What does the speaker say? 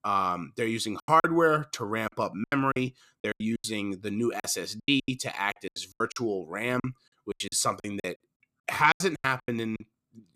um, they're using hardware to ramp up memory they're using the new ssd to act as virtual ram which is something that hasn't happened in